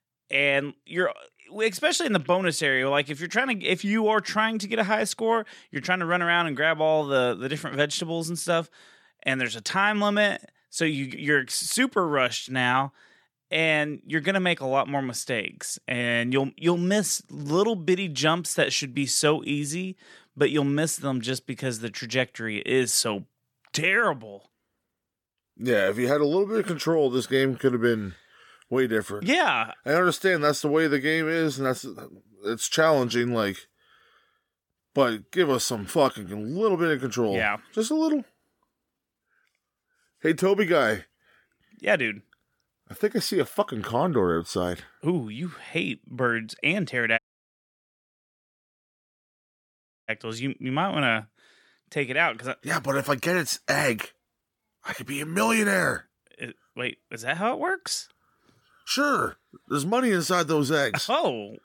and you're especially in the bonus area like if you're trying to if you are trying to get a high score, you're trying to run around and grab all the the different vegetables and stuff and there's a time limit, so you you're super rushed now. And you're gonna make a lot more mistakes and you'll you'll miss little bitty jumps that should be so easy, but you'll miss them just because the trajectory is so terrible. Yeah, if you had a little bit of control, this game could have been way different. Yeah. I understand that's the way the game is, and that's it's challenging, like but give us some fucking little bit of control. Yeah. Just a little. Hey Toby guy. Yeah, dude. I think I see a fucking condor outside. Ooh, you hate birds and pterodactyls. You you might want to take it out cuz I- Yeah, but if I get its egg, I could be a millionaire. It, wait, is that how it works? Sure. There's money inside those eggs. Oh,